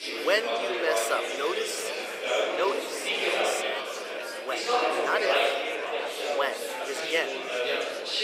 when you mess up, notice, notice, I said when, not if. When, because again,